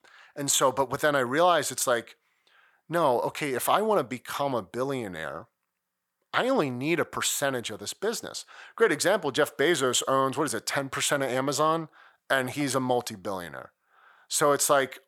and so but what then i realized it's like no okay if i want to become a billionaire I only need a percentage of this business. Great example. Jeff Bezos owns, what is it, 10% of Amazon? And he's a multi-billionaire. So it's like